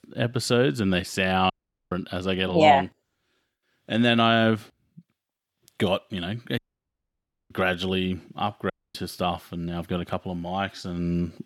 episodes and they sound different as I get along. Yeah. And then I've got, you know, again gradually upgrade to stuff and now I've got a couple of mics and